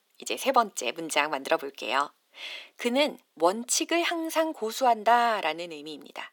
이제 세 번째 문장 만들어 볼게요. 그는 원칙을 항상 고수한다 라는 의미입니다.